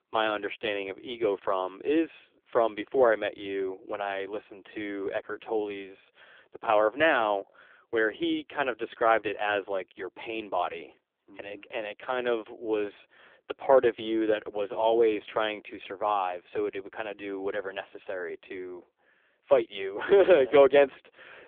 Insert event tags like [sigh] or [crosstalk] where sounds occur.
my understanding of ego from is from before I met you when I listened to Eckhart Tolle's The Power of Now where he kind of described it as like your pain body mm-hmm. and it, and it kind of was the part of you that was always trying to survive so it would kind of do whatever necessary to fight you [laughs] yeah. go against